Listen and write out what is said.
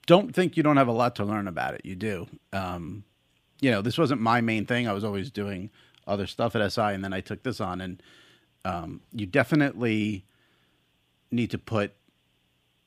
don't think you don't have a lot to learn about it you do um, you know this wasn't my main thing i was always doing other stuff at si and then i took this on and um, you definitely need to put